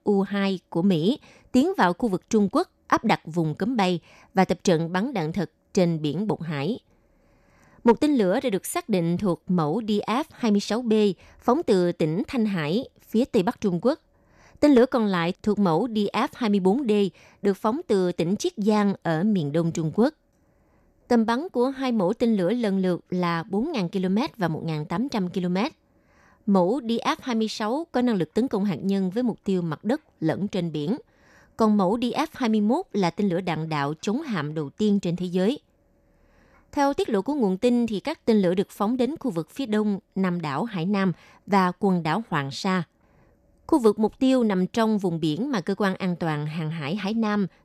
U-2 của Mỹ tiến vào khu vực Trung Quốc, áp đặt vùng cấm bay và tập trận bắn đạn thật trên biển Bột Hải. Một tên lửa đã được xác định thuộc mẫu DF-26B phóng từ tỉnh Thanh Hải phía tây bắc Trung Quốc. Tên lửa còn lại thuộc mẫu DF-24D được phóng từ tỉnh Chiết Giang ở miền đông Trung Quốc. Tầm bắn của hai mẫu tên lửa lần lượt là 4.000 km và 1.800 km. Mẫu DF-26 có năng lực tấn công hạt nhân với mục tiêu mặt đất lẫn trên biển. Còn mẫu DF-21 là tên lửa đạn đạo chống hạm đầu tiên trên thế giới. Theo tiết lộ của nguồn tin, thì các tên lửa được phóng đến khu vực phía đông, nam đảo Hải Nam và quần đảo Hoàng Sa. Khu vực mục tiêu nằm trong vùng biển mà Cơ quan An toàn Hàng hải Hải Nam